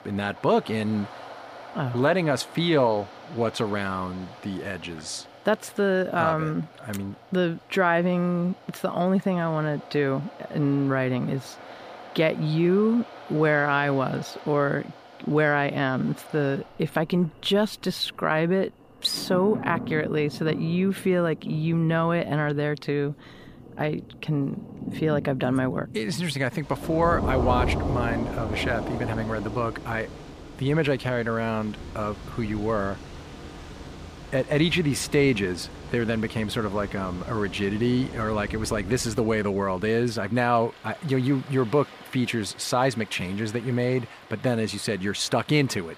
in that book in uh, letting us feel what's around the edges. That's the. Of um, it. I mean, the driving. It's the only thing I want to do in writing is get you where I was or where I am. It's the if I can just describe it so accurately so that you feel like you know it and are there too. I can. I feel like I've done my work. It's interesting. I think before I watched Mind of a Chef, even having read the book, I, the image I carried around of who you were. At, at each of these stages, there then became sort of like um, a rigidity, or like it was like this is the way the world is. I've now, I, you know, you your book features seismic changes that you made, but then as you said, you're stuck into